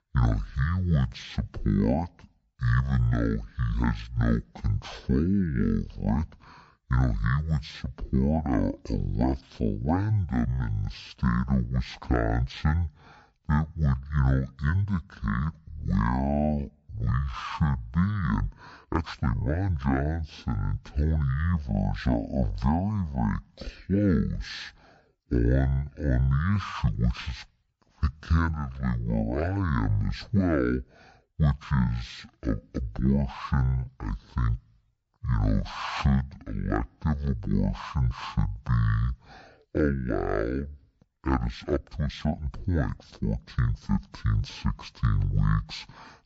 you know he would support, even though he has no control over it. You know, he would support a, a referendum in the state of Wisconsin that would you know indicate where we should be. And actually, Ron Johnson and Tony Evers are, are very, very close on on the issue, which is candidly where I am as well. Which is uh, abortion. I think you know should elective abortion should be allowed us up to a certain point 14 15 16 weeks